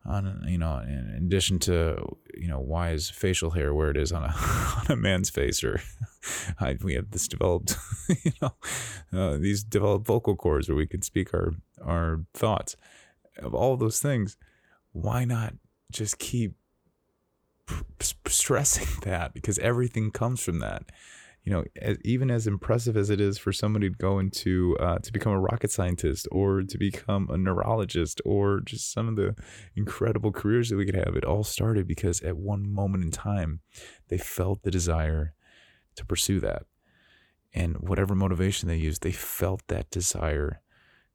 on you know. In addition to you know, why is facial hair where it is on a, on a man's face, or I, we have this developed, you know, uh, these developed vocal cords where we can speak our our thoughts. Of all of those things, why not just keep p- p- stressing that? Because everything comes from that you know, even as impressive as it is for somebody to go uh, into, to become a rocket scientist or to become a neurologist or just some of the incredible careers that we could have, it all started because at one moment in time they felt the desire to pursue that. and whatever motivation they used, they felt that desire